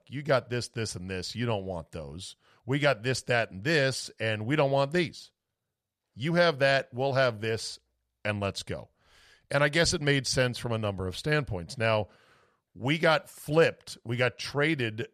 you got this, this, and this. You don't want those. We got this, that, and this, and we don't want these. You have that, we'll have this, and let's go. And I guess it made sense from a number of standpoints. Now, we got flipped, we got traded